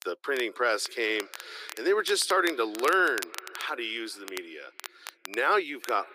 the printing press came and they were just starting to learn how to use the media. Now you've got